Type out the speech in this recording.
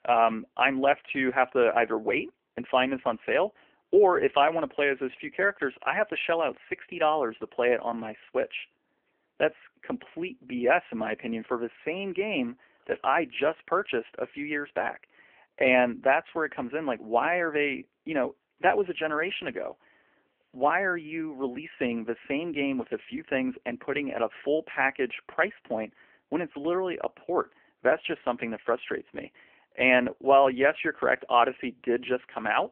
Um, I'm left to have to either wait and find this on sale or if i want to play as those few characters, i have to shell out $60 to play it on my switch. that's complete bs in my opinion for the same game that i just purchased a few years back. and that's where it comes in. like, why are they, you know, that was a generation ago. why are you releasing the same game with a few things and putting it at a full package price point when it's literally a port? that's just something that frustrates me. and while yes, you're correct, odyssey did just come